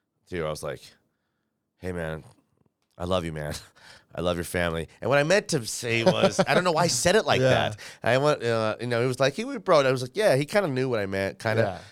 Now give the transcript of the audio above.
Two, I was like, hey man. I love you, man. I love your family. And what I meant to say was, I don't know why I said it like yeah. that. I went, uh, you know, it was like he was bro. I was like, yeah. He kind of knew what I meant, kind of. Yeah.